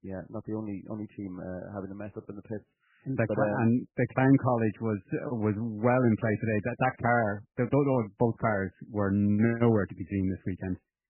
yeah not the only only team uh, having a mess up in the pits the but, clan, um, and the clown college was was well in play today that that car the, the, both cars were nowhere to be seen this weekend